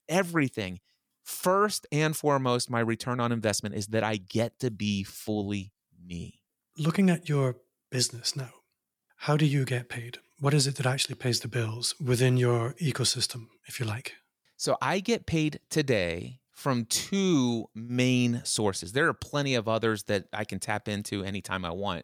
everything. First and foremost, my return on investment is that I get to be fully me. Looking at your business now, how do you get paid? What is it that actually pays the bills within your ecosystem, if you like? So I get paid today. From two main sources. There are plenty of others that I can tap into anytime I